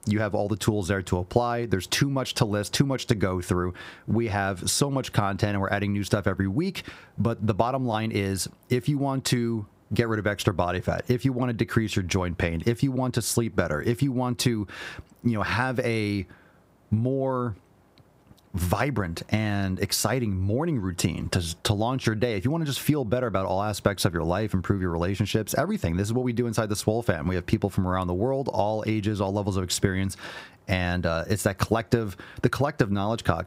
you have all the tools there to apply. There's too much to list, too much to go through. We have so much content and we're adding new stuff every week. But the bottom line is if you want to get rid of extra body fat, if you want to decrease your joint pain, if you want to sleep better, if you want to, you know, have a more Vibrant and exciting morning routine to, to launch your day. If you want to just feel better about all aspects of your life, improve your relationships, everything, this is what we do inside the Swole Fam. We have people from around the world, all ages, all levels of experience. And uh, it's that collective, the collective knowledge cock,